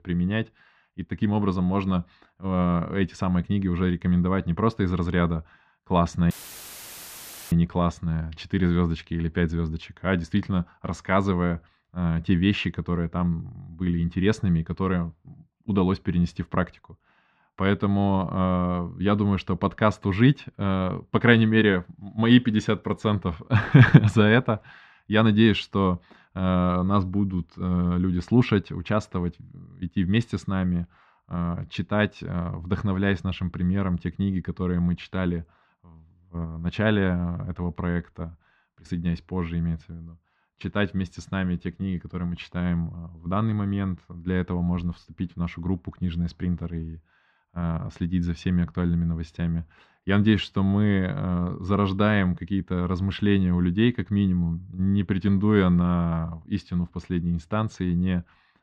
применять. И таким образом можно э, эти самые книги уже рекомендовать не просто из разряда классное, не классное, четыре звездочки или пять звездочек, а действительно рассказывая э, те вещи, которые там были интересными и которые удалось перенести в практику. Поэтому э, я думаю, что подкасту жить э, по крайней мере, мои 50% за это. Я надеюсь, что э, нас будут э, люди слушать, участвовать, идти вместе с нами читать, вдохновляясь нашим примером, те книги, которые мы читали в начале этого проекта, присоединяясь позже, имеется в виду, читать вместе с нами те книги, которые мы читаем в данный момент. Для этого можно вступить в нашу группу «Книжный спринтер» и следить за всеми актуальными новостями. Я надеюсь, что мы зарождаем какие-то размышления у людей, как минимум, не претендуя на истину в последней инстанции, не